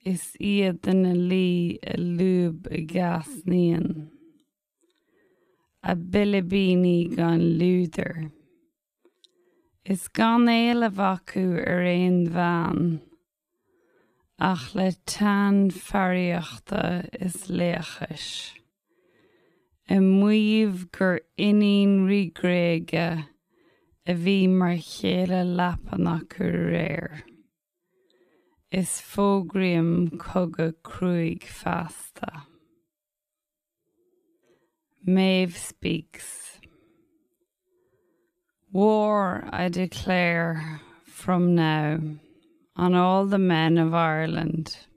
is iad an a lúb a, a, a gan lúther. Is gone elevacu erin van, achletan fariochta is leachish, and weave gur inin re grege, evi marchele lapanacu rere, is fogrium cuga cruig fasta. Maeve speaks. War, I declare, from now, on all the men of Ireland,